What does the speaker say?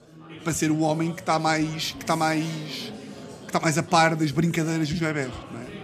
para ser o homem que está mais. que está mais. que está mais a par das brincadeiras dos bebés, não é?